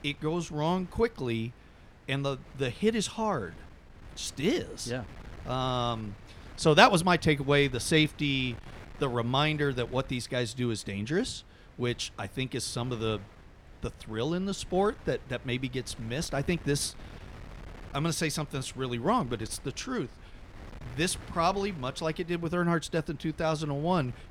it goes wrong quickly and the the hit is hard it just is yeah um so that was my takeaway the safety the reminder that what these guys do is dangerous which i think is some of the the thrill in the sport that that maybe gets missed i think this I'm going to say something that's really wrong, but it's the truth. This probably, much like it did with Earnhardt's death in 2001,